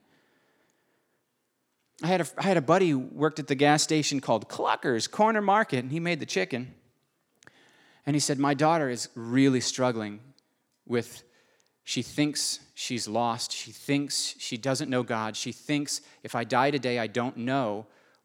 I had, a, I had a buddy who worked at the gas station called cluckers corner market and he made the chicken and he said my daughter is really struggling with she thinks she's lost she thinks she doesn't know god she thinks if i die today i don't know